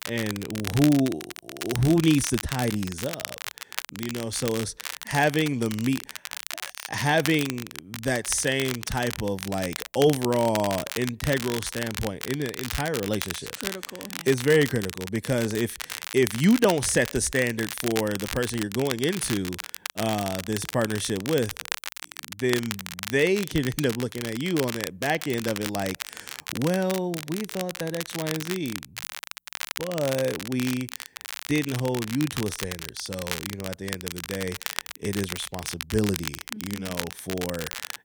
and who who needs to tie these up, you know? So it's having the meat, having that same type of like overall integral standpoint in the entire relationship, it's critical. It's very critical because if if you don't set the standard for the person you're going into uh, this partnership with, then they can end up looking at you on the back end of it like well we thought that x y and z but we didn't hold you to a standard so you know at the end of the day it is responsibility mm-hmm. you know for